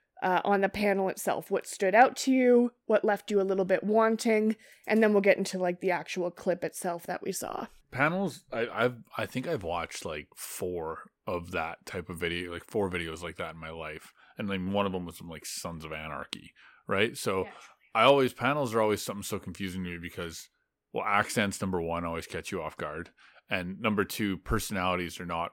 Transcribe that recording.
on the panel itself. What stood out to you? What left you a little bit wanting? And then we'll get into like the actual clip itself that we saw. Panels, I, I've I think I've watched like four of that type of video, like four videos like that in my life, and then like, one of them was some, like Sons of Anarchy, right? So yes. I always panels are always something so confusing to me because well, accents number one always catch you off guard and number two personalities are not